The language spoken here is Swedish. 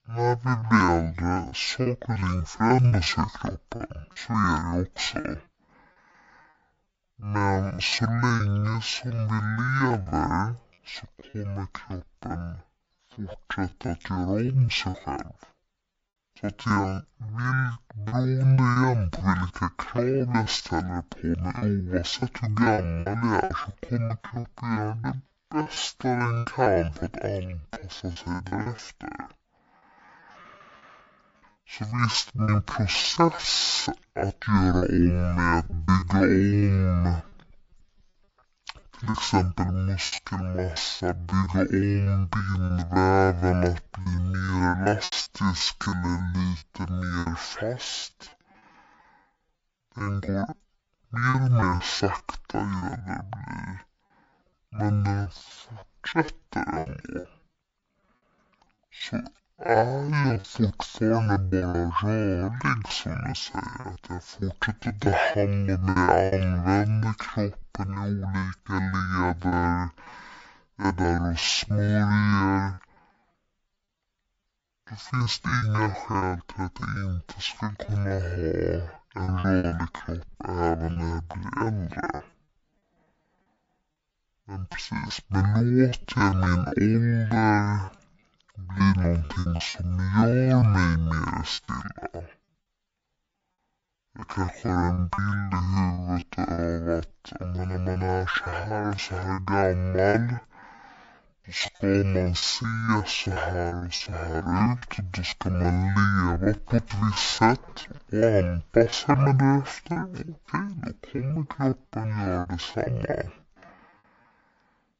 när vi blir äldre, saker och ting förändras i kroppen. Så är det ju också. Men så länge som vi lever så kommer kroppen fortsätta att göra om sig själv. Så att igen, beroende igen på vilka krav jag ställer på mig, oavsett hur gammal jag är, så kommer kroppen göra det bästa den kan för att anpassa sig därefter. Så visst, min process att göra om mig, att bygga om till exempel muskelmassa, bygga om bindväven att bli mer elastisk eller lite mer fast. Den går mer och mer sakta ju äldre det blir men den fortsätter ändå. Så är jag fortfarande bara rörlig som du säger, att jag fortsätter ta hand om mig, använder kroppen i olika leder, jag är där och smörjer. Då finns det inga skäl till att jag inte ska kunna ha en rörlig kropp även när jag blir äldre. Men precis, men låter jag min ålder bli någonting som gör mig mer stilla jag kanske har en bild i huvudet av att när man är så här och så här gammal, då ska man se så här och så här ut och då ska man leva på ett visst sätt och anpassa det efter. Okej, då kommer kroppen göra detsamma.